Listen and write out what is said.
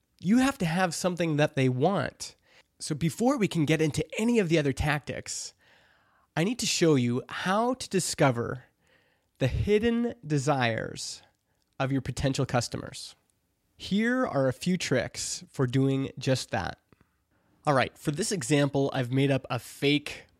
you have to have something that they want. So before we can get into any of the other tactics, I need to show you how to discover the hidden desires of your potential customers. Here are a few tricks for doing just that. All right, for this example, I've made up a fake